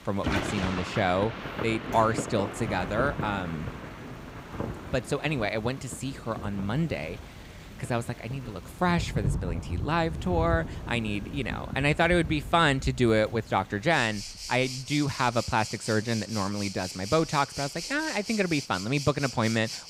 from what we've seen on the show they are still together um but so anyway i went to see her on monday because I was like, I need to look fresh for this Billing Tea live tour. I need, you know. And I thought it would be fun to do it with Dr. Jen. I do have a plastic surgeon that normally does my Botox. But I was like, eh, I think it'll be fun. Let me book an appointment